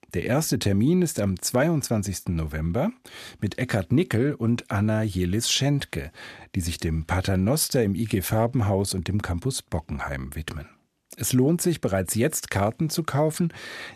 Der erste Termin ist am 22. November mit Eckhard Nickel und Anna Jelis Schendke, die sich dem Paternoster im IG Farbenhaus und dem Campus Bockenheim widmen. Es lohnt sich bereits jetzt Karten zu kaufen,